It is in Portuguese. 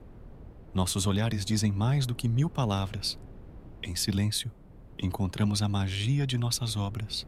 Nossos olhares dizem mais do que mil palavras. Em silêncio, encontramos a magia de nossas obras.